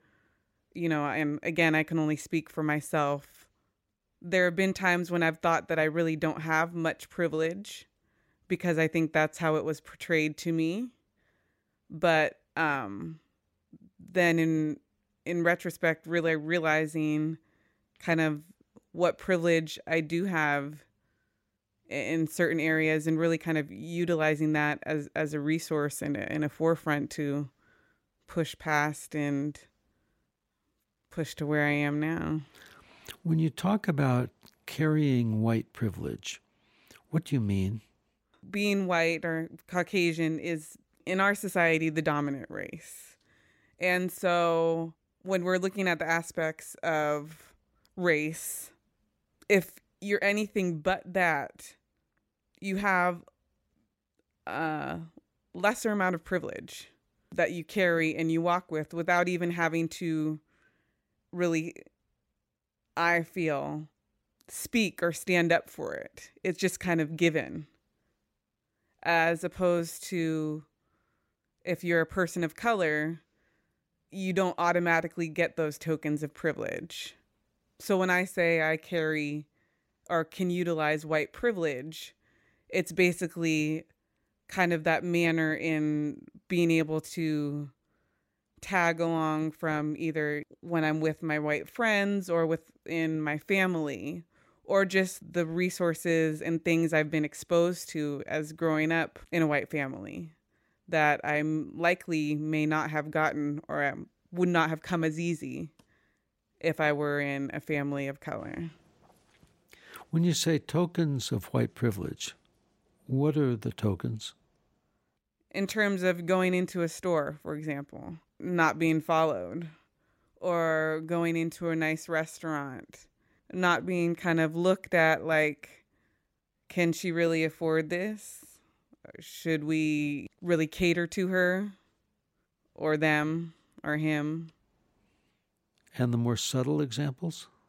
you know, I'm again, I can only speak for myself. There have been times when I've thought that I really don't have much privilege, because I think that's how it was portrayed to me. But um, then in in retrospect, really realizing kind of what privilege i do have in certain areas and really kind of utilizing that as, as a resource and a, and a forefront to push past and push to where i am now. when you talk about carrying white privilege, what do you mean? being white or caucasian is in our society the dominant race. and so, when we're looking at the aspects of race, if you're anything but that, you have a lesser amount of privilege that you carry and you walk with without even having to really, I feel, speak or stand up for it. It's just kind of given, as opposed to if you're a person of color. You don't automatically get those tokens of privilege. So, when I say I carry or can utilize white privilege, it's basically kind of that manner in being able to tag along from either when I'm with my white friends or within my family or just the resources and things I've been exposed to as growing up in a white family that I'm likely may not have gotten or would not have come as easy if I were in a family of color. When you say tokens of white privilege, what are the tokens? In terms of going into a store, for example, not being followed or going into a nice restaurant, not being kind of looked at like can she really afford this? Should we really cater to her or them or him? And the more subtle examples?